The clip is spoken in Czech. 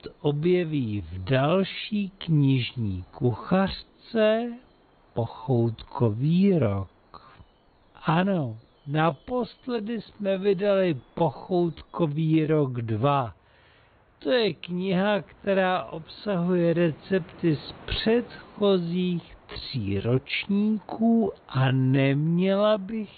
objeví v další knižní kuchařce Pochoutkový rok. Ano, naposledy jsme vydali Pochoutkový rok 2, to je kniha, která obsahuje recepty z předchozích tří ročníků a neměla by